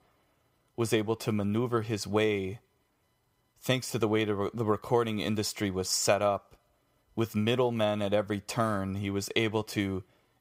was able to maneuver his way thanks to the way the recording industry was set up. With middlemen at every turn, he was able to.